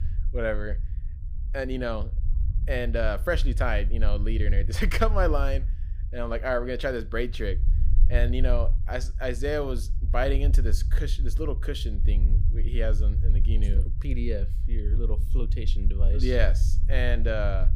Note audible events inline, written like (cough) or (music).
(laughs) whatever. And you know, and uh freshly tied, you know, leader and everything. So I cut my line. And I'm like, all right, we're going to try this braid trick. And, you know, Isaiah was biting into this cushion, this little cushion thing he has on, in the it's a little PDF, your little flotation device. Yes. And uh,